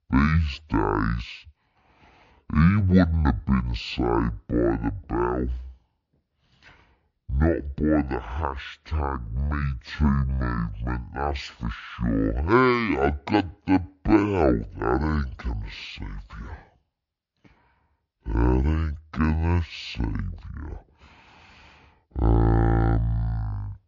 these days. He wouldn't have been saved by the Bell, not by the hashtag Me Too movement, that's for sure. Hey, I got the bell. That ain't gonna save you. That ain't gonna save you. Um,